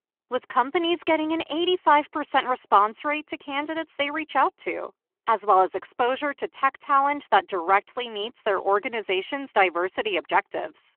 with companies getting an 85% response rate to candidates they reach out to. As well as exposure to tech talent that directly meets their organization's diversity objectives,